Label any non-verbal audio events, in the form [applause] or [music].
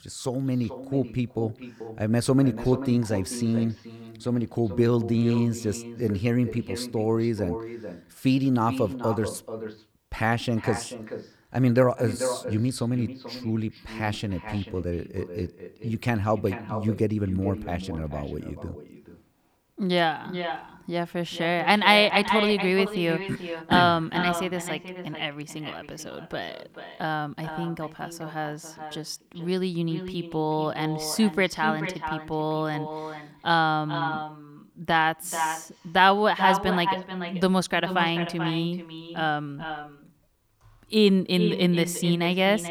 Just so many cool people I've met, so many cool things I've seen so many cool buildings just and hearing people's stories and feeding off of others passion because i mean there is you meet so many truly passionate people that it, it, it you can't help but you get even more passionate about what you do yeah yeah for sure and i, I totally agree with you [clears throat] um and i say this like in every single episode but um i think el paso has just really unique people and super talented people and um that's that what has been like the most gratifying to me um in in in the scene, I